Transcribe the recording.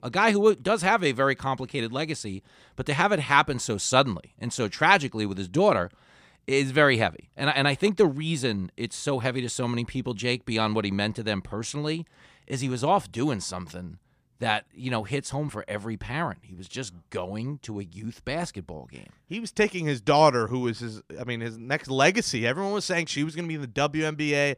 a guy who does have a very complicated legacy, but to have it happen so suddenly and so tragically with his daughter is very heavy. And, and I think the reason it's so heavy to so many people, Jake, beyond what he meant to them personally, is he was off doing something. That you know hits home for every parent. He was just going to a youth basketball game. He was taking his daughter, who was his, I mean, his next legacy. Everyone was saying she was going to be in the WNBA.